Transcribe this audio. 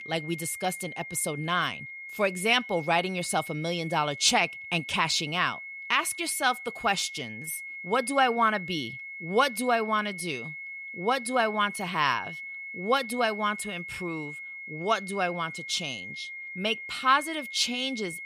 like we discussed in episode nine. For example, writing yourself a million dollar check and cashing out. Ask yourself the questions What do I want to be? What do I want to do? What do I want to have? What do I want to improve? What do I want to change? Make positive changes